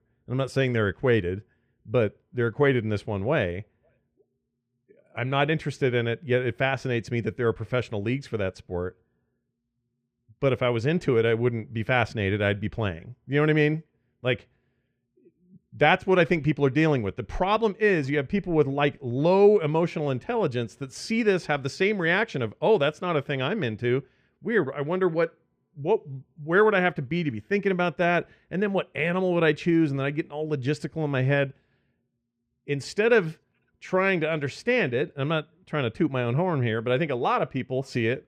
I'm not saying they're equated, but they're equated in this one way. I'm not interested in it, yet it fascinates me that there are professional leagues for that sport. But if I was into it, I wouldn't be fascinated, I'd be playing. You know what I mean? Like that's what I think people are dealing with. The problem is you have people with like low emotional intelligence that see this have the same reaction of, "Oh, that's not a thing I'm into." Weird. I wonder what What? Where would I have to be to be thinking about that? And then what animal would I choose? And then I get all logistical in my head. Instead of trying to understand it, I'm not trying to toot my own horn here, but I think a lot of people see it